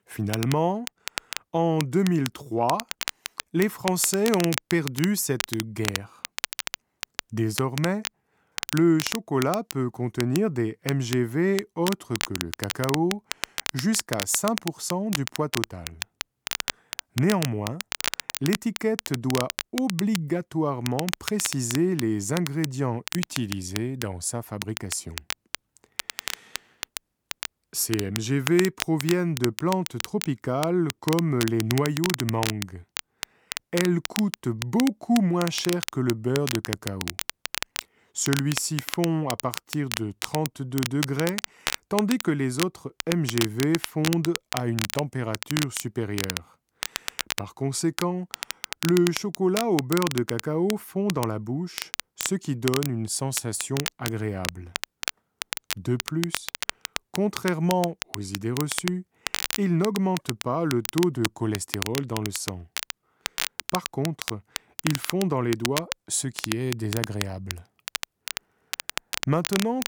Finalement, en 2003, les Français ont perdu cette guerre. Désormais, le chocolat peut contenir des MGV autres que le cacao jusqu'à 5% du poids total. Néanmoins, l'étiquette doit obligatoirement préciser les ingrédients utilisés dans sa fabrication. Ces MGV proviennent de plantes tropicales comme les noyaux de mangue. Elles coûtent beaucoup moins cher que le beurre de cacao. Celui-ci fond à partir de 32 degrés, tandis que les autres MgV fondent à une température supérieure. Par conséquent, le chocolat au beurre de cacao fond dans la bouche, ce qui donne une sensation agréable. De plus, contrairement aux idées reçues, ils n'augmentent pas le taux de cholestérol dans le sang. Par contre, ils fondent dans les doigts ce qui est désagréable. Maintenant